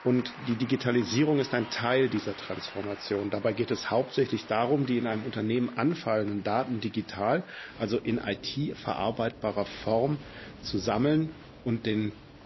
Und die Digitalisierung ist ein Teil dieser Transformation. Dabei geht es hauptsächlich darum, die in einem Unternehmen anfallenden Daten digital, also in IT verarbeitbarer Form zu sammeln und den